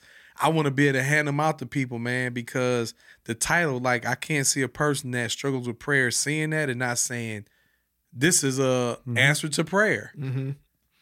I want to be able to hand them out to people, man. Because the title, like, I can't see a person that struggles with prayer seeing that and not saying, this is a mm-hmm. answer to prayer.